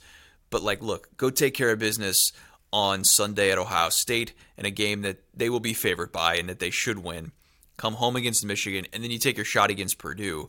but like look go take care of business on sunday at ohio state in a game that they will be favored by and that they should win come home against michigan and then you take your shot against purdue